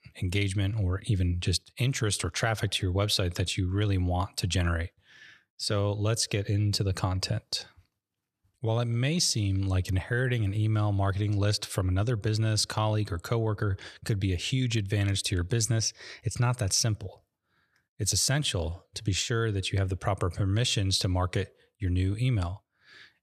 engagement or even just interest or traffic to your website that you really want to generate so let's get into the content while it may seem like inheriting an email marketing list from another business, colleague, or coworker could be a huge advantage to your business, it's not that simple. It's essential to be sure that you have the proper permissions to market your new email.